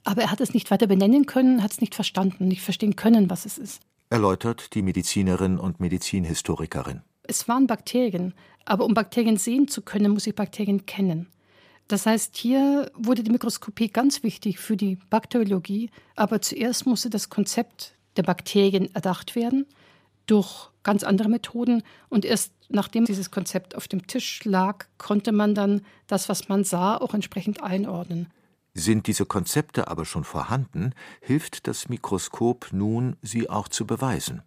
aber er hat es nicht weiter benennen können, hat es nicht verstanden, nicht verstehen können, was es ist. Erläutert die Medizinerin und Medizinhistorikerin. Es waren Bakterien, aber um Bakterien sehen zu können, muss ich Bakterien kennen. Das heißt, hier wurde die Mikroskopie ganz wichtig für die Bakteriologie, aber zuerst musste das Konzept der Bakterien erdacht werden durch ganz andere Methoden, und erst nachdem dieses Konzept auf dem Tisch lag, konnte man dann das, was man sah, auch entsprechend einordnen. Sind diese Konzepte aber schon vorhanden, hilft das Mikroskop nun, sie auch zu beweisen.